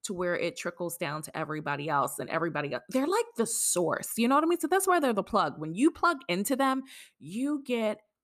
to where it trickles down to everybody else and everybody else. They're like the source. You know what I mean? So that's why they're the plug. When you plug into them, you get